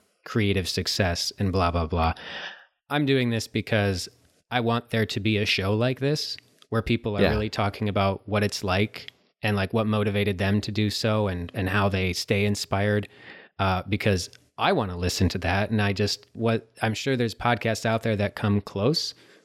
creative success and blah blah blah i'm doing this because I want there to be a show like this where people are yeah. really talking about what it's like and like what motivated them to do so and and how they stay inspired uh, because I want to listen to that. And I just what I'm sure there's podcasts out there that come close,